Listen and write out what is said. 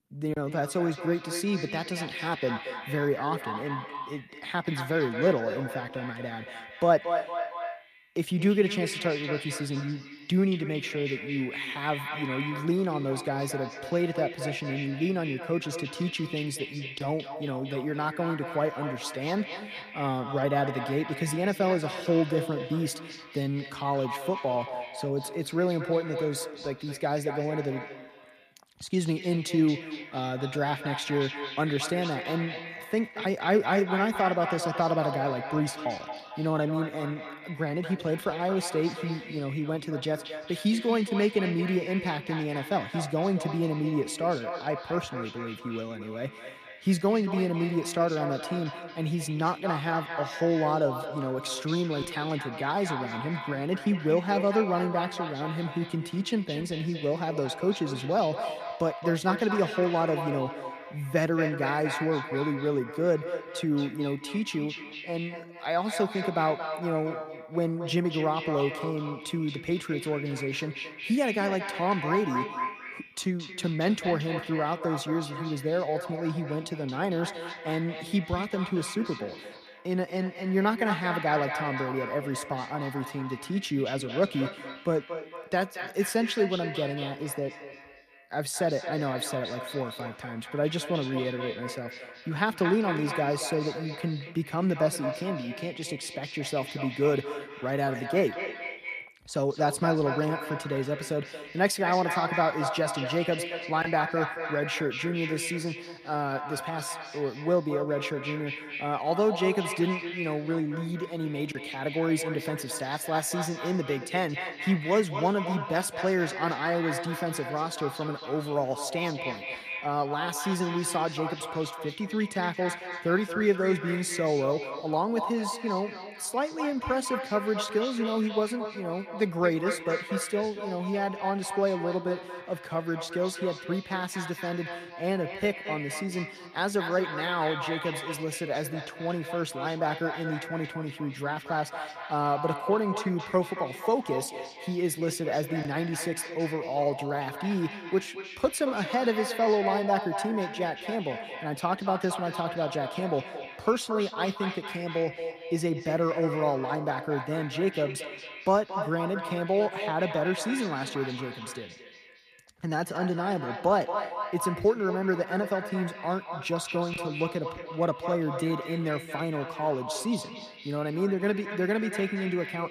you know that's always great to see, but that doesn't happen very often and it happens very little in fact I might add. But if you do get a chance to start your rookie season, you do need to make sure that you have you know you lean on those guys that have played at that position and you lean on your coaches to teach you things that you don't you know that you're not going to quite understand uh, right out of the gate because the nfl is a whole different beast than college football so it's it's really important that those like these guys that go into the excuse me into uh, the draft next year understand that and think i i i when i thought about this i thought about a guy like brees hall you know what i mean and granted he played for iowa state he you know he went to the jets but he's going to make an immediate impact in the nfl he's going to be an immediate starter i personally believe he will anyway He's going to be an immediate starter on that team, and he's not going to have a whole lot of, you know, extremely talented guys around him. Granted, he will have other running backs around him who can teach him things, and he will have those coaches as well, but there's not going to be a whole lot of, you know, veteran guys who are really, really good to, you know, teach you. And I also think about, you know, when Jimmy Garoppolo came to the Patriots organization, he had a guy like Tom Brady to to mentor him throughout those years that he was there ultimately he went to the Niners and he brought them to a Super Bowl. and and, and you're not going to have a guy like Tom Brady at every spot on every team to teach you as a rookie, but that's essentially what I'm getting at is that I've said it I know I've said it like four or five times but I just want to reiterate myself. You have to lean on these guys so that you can become the best that you can be. You can't just expect yourself to be good right out of the gate so that's my little rant for today's episode the next guy i want to talk about is justin jacobs linebacker redshirt junior this season uh, this past or will be a redshirt junior uh, although jacobs didn't you know really lead any major categories in defensive stats last season in the big ten he was one of the best players on iowa's defensive roster from an overall standpoint uh, last season we saw jacobs post 53 tackles 33 of those being solo along with his you know Slightly impressive coverage skills. You know, he wasn't, you know, the greatest, but he still, you know, he had on display a little bit of coverage skills. He had three passes defended and a pick on the season. As of right now, Jacobs is listed as the 21st linebacker in the 2023 draft class. Uh, but according to Pro Football Focus, he is listed as the 96th overall draftee, which Puts him ahead of his fellow linebacker teammate, Jack Campbell. And I talked about this when I talked about Jack Campbell. Personally, I think that Campbell is a better overall linebacker than Jacobs. But granted, Campbell had a better season last year than Jacobs did. And that's undeniable. But it's important to remember the NFL teams aren't just going to look at a, what a player did in their final college season. You know what I mean? They're gonna be they're gonna be taking into account